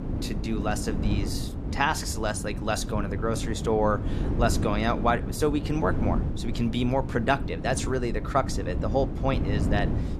to do less of these? tasks less like less going to the grocery store less going out why so we can work more so we can be more productive that's really the crux of it the whole point is that